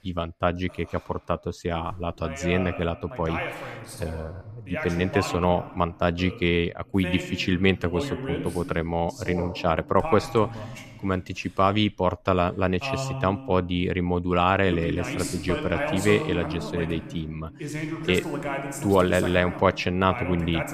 i vantaggi che, che ha portato sia lato azienda che lato poi eh, dipendente sono vantaggi che, a cui difficilmente a questo punto potremmo rinunciare però questo come anticipavi porta la, la necessità un po' di rimodulare le, le strategie operative e la gestione dei team e tu l'hai un po' accennato, quindi